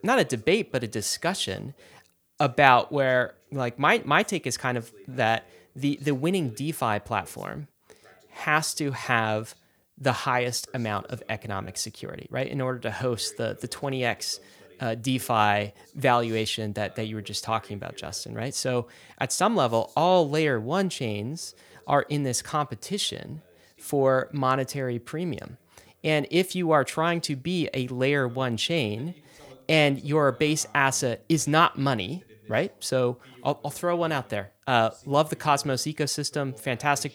not a debate but a discussion about where like my my take is kind of that the the winning DeFi platform. Has to have the highest amount of economic security, right? In order to host the, the 20x uh, DeFi valuation that, that you were just talking about, Justin, right? So at some level, all layer one chains are in this competition for monetary premium. And if you are trying to be a layer one chain and your base asset is not money, Right. So I'll, I'll throw one out there. Uh, love the Cosmos ecosystem, fantastic